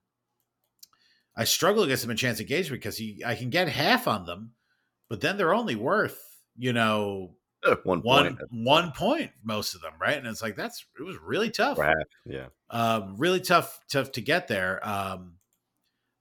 i struggle against him in chance engagement because he i can get half on them but then they're only worth you know one point. One, one point most of them right, and it's like that's it was really tough, yeah, um, really tough, tough to get there. Um,